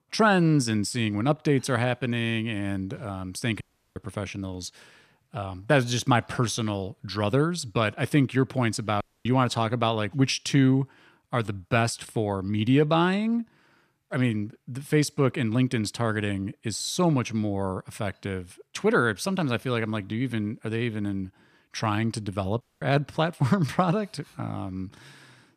trends and seeing when updates are happening and um, staying connected other professionals. Um, That's just my personal druthers. But I think your points about, you want to talk about like which two are the best for media buying. I mean, the Facebook and LinkedIn's targeting is so much more effective. Twitter, sometimes I feel like I'm like, do you even, are they even in? Trying to develop ad platform product, um,